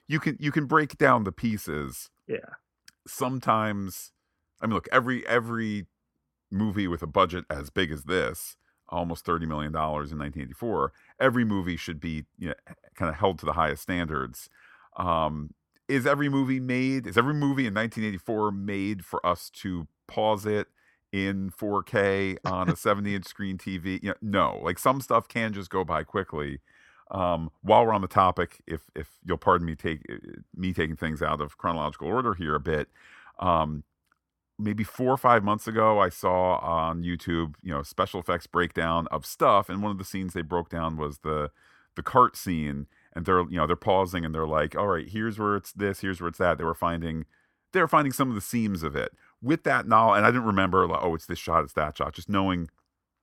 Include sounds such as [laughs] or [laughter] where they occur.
You can, you can break down the pieces yeah sometimes i mean look every every movie with a budget as big as this almost 30 million dollars in 1984 every movie should be you know kind of held to the highest standards um is every movie made is every movie in 1984 made for us to pause it in 4k [laughs] on a 70 inch screen tv you know, no like some stuff can just go by quickly um, while we're on the topic, if if you'll pardon me, take me taking things out of chronological order here a bit. Um, maybe four or five months ago, I saw on YouTube, you know, special effects breakdown of stuff, and one of the scenes they broke down was the the cart scene. And they're you know they're pausing and they're like, all right, here's where it's this, here's where it's that. They were finding, they were finding some of the seams of it with that knowledge. And I didn't remember like, oh, it's this shot, it's that shot, just knowing